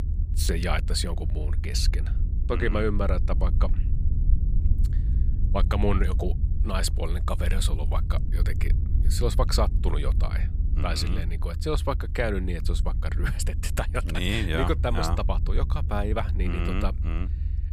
että se jaettaisiin jonkun muun kesken. Toki mm-hmm. mä ymmärrän, että vaikka, vaikka mun joku naispuolinen kaveri olisi ollut vaikka jotenkin, silloin olisi sattunut jotain mm-hmm. tai silleen, että se olisi vaikka käynyt niin, että se olisi vaikka ryöstetty tai jotain. Niin, niin kuin tämmöistä tapahtuu joka päivä, niin, mm-hmm, niin, tuota, mm-hmm.